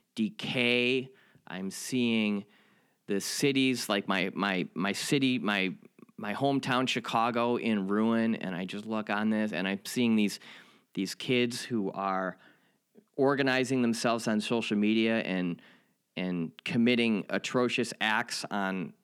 decay i'm seeing the cities like my my my city my my hometown chicago in ruin and i just look on this and i'm seeing these these kids who are Organizing themselves on social media and, and committing atrocious acts on